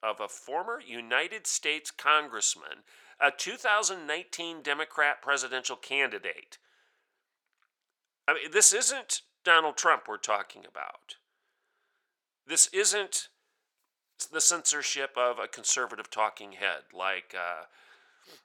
of a former United States congressman, a 2019 Democrat presidential candidate. I mean, this isn't Donald Trump we're talking about. This isn't the censorship of a conservative talking head like